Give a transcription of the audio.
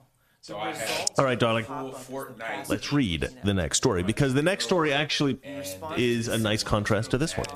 right, darling. Let's read the next story because the next story actually is a nice contrast to this one.